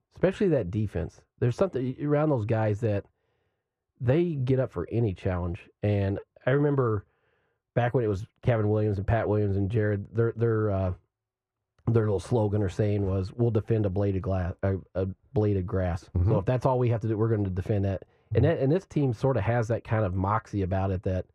especially that defense. There's something around those guys that they get up for any challenge. And I remember back when it was Kevin Williams and Pat Williams and Jared, their their uh their little slogan or saying was we'll defend a blade of glass a blade of grass. Mm-hmm. So if that's all we have to do, we're gonna defend that. Mm-hmm. And that and this team sort of has that kind of moxie about it that